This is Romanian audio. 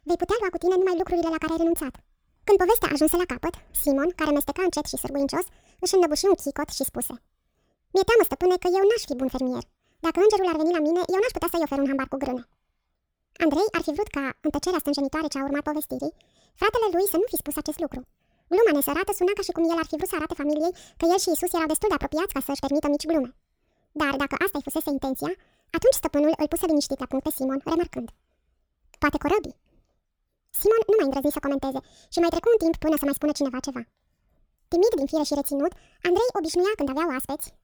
Vei putea lua cu tine numai lucrurile la care ai renunțat. Când povestea ajunse la capăt, Simon, care mesteca încet și sârguincios, își înnăbuși un chicot și spuse – Mi-e teamă, stăpâne, că eu n-aș fi bun fermier. Dacă îngerul ar veni la mine, eu n-aș putea să-i ofer un hambar cu grâne. Andrei ar fi vrut ca, în tăcerea stânjenitoare ce a urmat povestirii, fratele lui să nu fi spus acest lucru. Gluma nesărată suna ca și cum el ar fi vrut să arate familiei că el și Isus erau destul de apropiați ca să își permită mici glume. Dar dacă asta îi fusese intenția, atunci stăpânul îl puse liniștit la punct pe Simon, remarcând poate corăbii. Simon nu mai îndrăzni să comenteze și mai trecu un timp până să mai spună cineva ceva. Timid din fire și reținut, Andrei obișnuia când avea oaspeți,